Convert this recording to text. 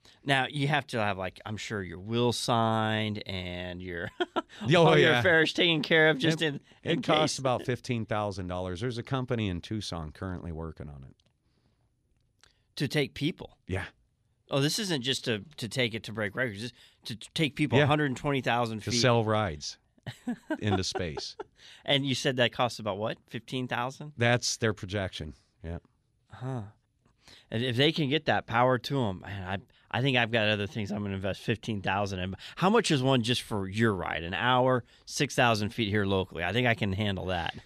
Now you have to have like—I'm sure your will signed and your all oh, yeah. your affairs taken care of. Just in—it in, in it costs about fifteen thousand dollars. There's a company in Tucson currently working on it. To take people? Yeah. Oh, this isn't just to, to take it to break records. It's just to take people yeah. 120,000 feet. To sell rides into space. And you said that costs about what, 15,000? That's their projection, yeah. Huh. And if they can get that power to them, man, I, I think I've got other things I'm going to invest 15,000 in. How much is one just for your ride? An hour, 6,000 feet here locally. I think I can handle that.